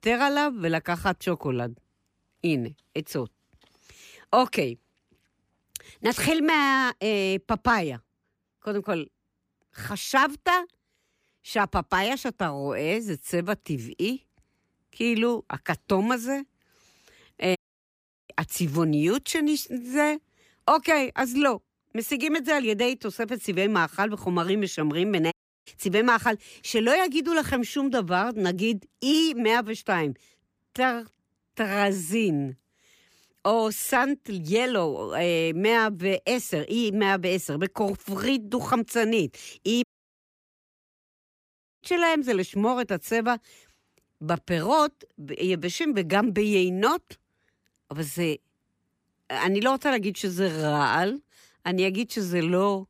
עליו ולקחת שוקולד. הנה, עצות. אוקיי, נתחיל מהפפאיה. אה, קודם כל, חשבת שהפפאיה שאתה רואה זה צבע טבעי? כאילו, הכתום הזה? אה, הצבעוניות של שנש... זה? אוקיי, אז לא. משיגים את זה על ידי תוספת צבעי מאכל וחומרים משמרים ביניהם, צבעי מאכל, שלא יגידו לכם שום דבר, נגיד E102, תרזין. או סנט ילו 110, E 110, בקורפרית דו-חמצנית, E התפקיד שלהם זה לשמור את הצבע בפירות, יבשים וגם ביינות, אבל זה... אני לא רוצה להגיד שזה רעל, אני אגיד שזה לא,